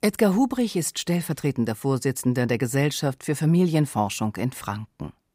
Edgar Hubrich ist stellvertretender Vorsitzender der Gesellschaft für Familienforschung in Franken.